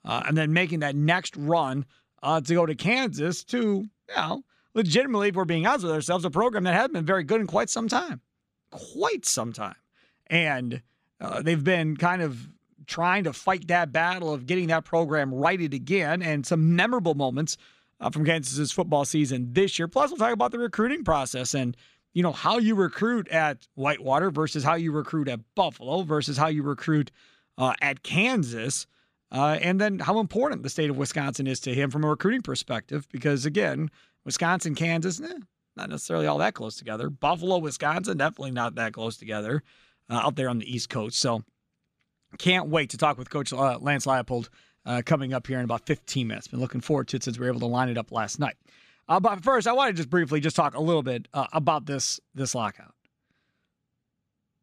and then making that next run uh, to go to Kansas to, you know, legitimately if we're being honest with ourselves a program that hasn't been very good in quite some time quite some time and uh, they've been kind of trying to fight that battle of getting that program righted again and some memorable moments uh, from kansas' football season this year plus we'll talk about the recruiting process and you know how you recruit at whitewater versus how you recruit at buffalo versus how you recruit uh, at kansas uh, and then how important the state of wisconsin is to him from a recruiting perspective because again wisconsin, kansas, eh, not necessarily all that close together. buffalo, wisconsin, definitely not that close together, uh, out there on the east coast. so can't wait to talk with coach uh, lance leipold uh, coming up here in about 15 minutes. been looking forward to it since we were able to line it up last night. Uh, but first, i want to just briefly just talk a little bit uh, about this, this lockout.